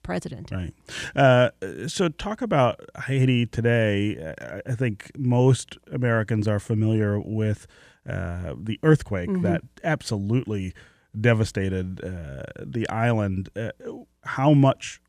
president. Right. Uh, so talk about Haiti today. I think most Americans are familiar with uh, the earthquake mm-hmm. that absolutely devastated uh, the island. Uh, how much?